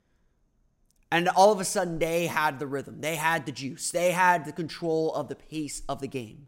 And all of a sudden they had the rhythm, they had the juice, they had the control of the pace of the game.